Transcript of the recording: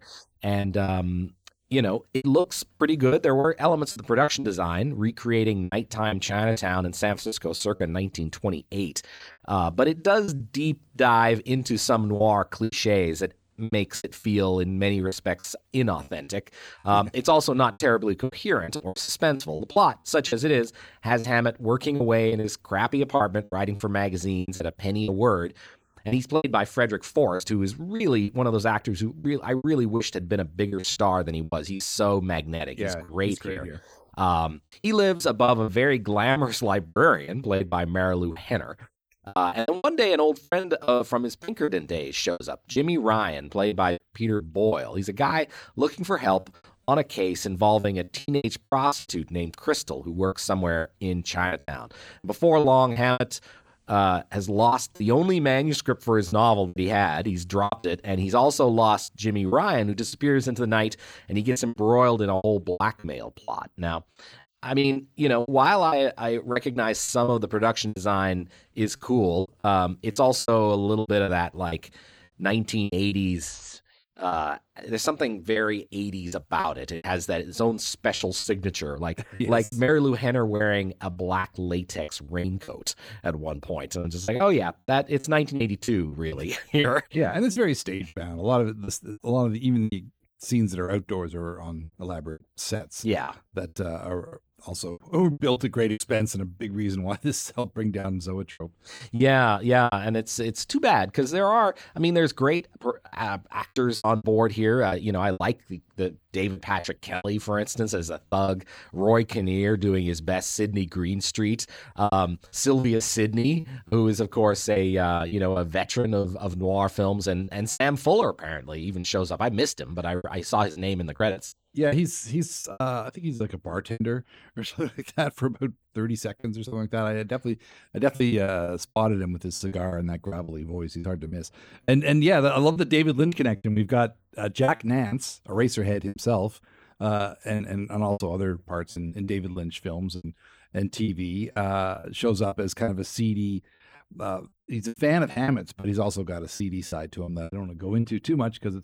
And, um, you know, it looks pretty good. There were elements of the production design recreating nighttime Chinatown in San Francisco circa 1928. Uh, but it does deep dive into some noir cliches that Makes it feel in many respects inauthentic. Um, it's also not terribly coherent or suspenseful. The plot, such as it is, has Hammett working away in his crappy apartment writing for magazines at a penny a word. And he's played by Frederick Forrest, who is really one of those actors who re- I really wished had been a bigger star than he was. He's so magnetic. Yeah, he's, great he's great here. Great here. Um, he lives above a very glamorous librarian played by marilou Henner. Uh, and then one day, an old friend uh, from his Pinkerton days shows up—Jimmy Ryan, played by Peter Boyle. He's a guy looking for help on a case involving a teenage prostitute named Crystal, who works somewhere in Chinatown. And before long, Hammett uh, has lost the only manuscript for his novel that he had. He's dropped it, and he's also lost Jimmy Ryan, who disappears into the night. And he gets embroiled in a whole blackmail plot. Now. I mean, you know, while I I recognize some of the production design is cool, um, it's also a little bit of that like 1980s. Uh, there's something very 80s about it. It has that its own special signature, like, yes. like Mary Lou Henner wearing a black latex raincoat at one point. And I'm just like, oh, yeah, that it's 1982 really here. Yeah. And it's very stage bound. A lot of this, a lot of the, even the scenes that are outdoors are on elaborate sets. Yeah. That uh, are, also, built at great expense and a big reason why this helped bring down Zoetrope. Yeah, yeah, and it's it's too bad because there are. I mean, there's great per, uh, actors on board here. Uh, you know, I like the, the David Patrick Kelly, for instance, as a thug. Roy Kinnear doing his best Sydney Greenstreet. Um, Sylvia Sidney, who is of course a uh, you know a veteran of, of noir films, and and Sam Fuller apparently even shows up. I missed him, but I, I saw his name in the credits. Yeah, he's, he's, uh, I think he's like a bartender or something like that for about 30 seconds or something like that. I definitely, I definitely, uh, spotted him with his cigar and that gravelly voice. He's hard to miss. And, and yeah, I love the David Lynch connection. We've got, uh, Jack Nance, a head himself, uh, and, and, and also other parts in, in David Lynch films and, and TV, uh, shows up as kind of a seedy, uh, He's a fan of Hammett's, but he's also got a seedy side to him that I don't want to go into too much because